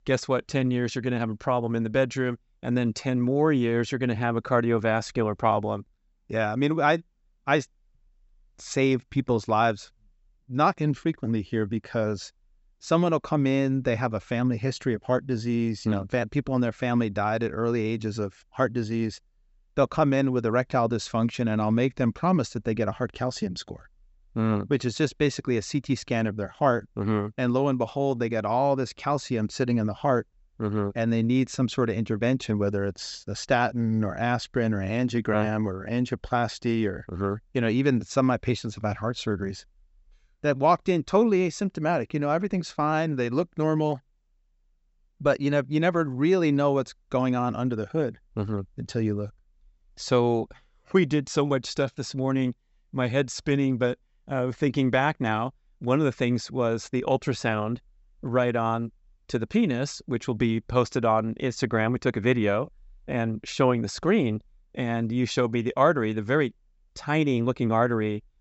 guess what 10 years you're going to have a problem in the bedroom and then 10 more years you're going to have a cardiovascular problem yeah i mean i i save people's lives not infrequently here because Someone will come in, they have a family history of heart disease. you mm-hmm. know people in their family died at early ages of heart disease, they'll come in with erectile dysfunction and I'll make them promise that they get a heart calcium score mm-hmm. which is just basically a CT scan of their heart mm-hmm. And lo and behold, they get all this calcium sitting in the heart mm-hmm. and they need some sort of intervention, whether it's a statin or aspirin or an angiogram mm-hmm. or angioplasty or mm-hmm. you know even some of my patients have had heart surgeries. That walked in totally asymptomatic. You know everything's fine. They look normal, but you know ne- you never really know what's going on under the hood mm-hmm. until you look. So we did so much stuff this morning. My head's spinning, but uh, thinking back now, one of the things was the ultrasound right on to the penis, which will be posted on Instagram. We took a video and showing the screen, and you showed me the artery, the very tiny looking artery,